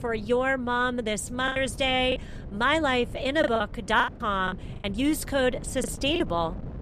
for your mom this Mother's Day. mylifeinabook.com and use code SUSTAINABLE